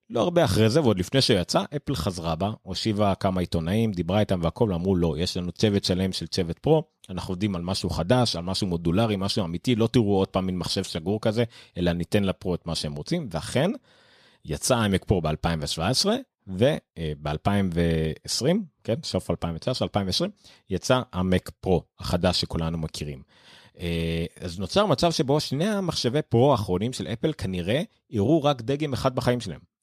לא הרבה אחרי זה, ועוד לפני שהוא יצא, אפל חזרה בה, הושיבה כמה עיתונאים, דיברה איתם והכל, אמרו לא, יש לנו צוות שלם של צוות פרו, אנחנו עובדים על משהו חדש, על משהו מודולרי, משהו אמיתי, לא תראו עוד פעם מין מחשב שגור כזה, אלא ניתן לפרו את מה שהם רוצים, ואכן, יצ וב-2020, כן, סוף 2019-2020, יצא המק פרו החדש שכולנו מכירים. אז נוצר מצב שבו שני המחשבי פרו האחרונים של אפל כנראה יראו רק דגם אחד בחיים שלהם,